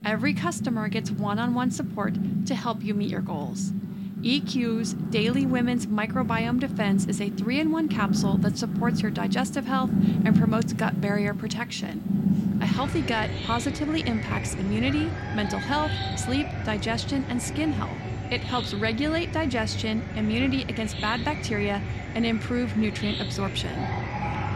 every customer gets one on one support to help you meet your goals. EQ's Daily Women's Microbiome Defense is a three in one capsule that supports your digestive health and promotes gut barrier protection. A healthy gut positively impacts immunity, mental health, sleep, digestion, and skin health. It helps regulate digestion, immunity against bad bacteria, and improve nutrient absorption.